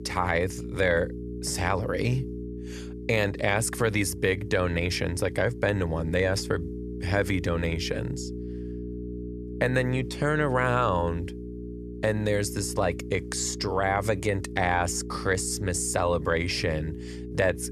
tithe their salary and ask for these big donations. Like, I've been to one, they ask for. Heavy donations. And then you turn around and there's this like extravagant ass Christmas celebration that's